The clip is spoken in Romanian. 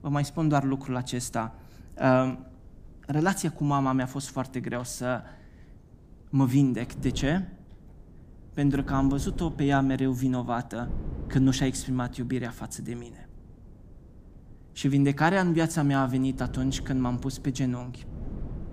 vă mai spun doar lucrul acesta, uh, relația cu mama mi-a fost foarte greu să mă vindec. De ce? Pentru că am văzut-o pe ea mereu vinovată când nu și-a exprimat iubirea față de mine. Și vindecarea în viața mea a venit atunci când m-am pus pe genunchi